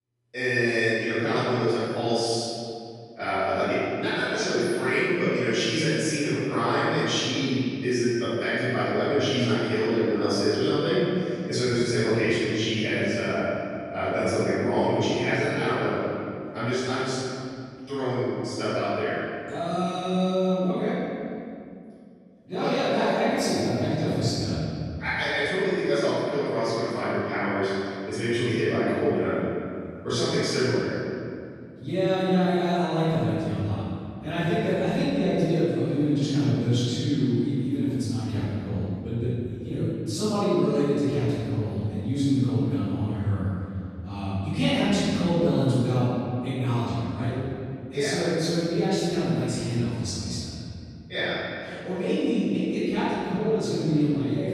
and you know kind of like one of those like false uh like it not not necessarily framed but you know she's at the scene of a crime and she isn't affected by the weapon she's not killed everyone else is or something and so there's this implication that she has uh uh done something wrong when she hasn't i don't know i'm just i'm just throwing stuff out there um okay but, no yeah no, that, i could see that i could definitely see that I, I totally think that's how killer frost is going to find her powers is maybe she'll get hit by a cold gun or something similar yeah yeah i, I like that idea a lot and i think that i think the idea of, of even just kind of those two even if it's not captain cold but but you know somebody related to captain cold and using the cold gun on her um, you can't have two cold villains without acknowledging it right and yeah. so, so it would be actually kind of a nice handoff to some extent yeah or maybe maybe if captain cold is going to be mia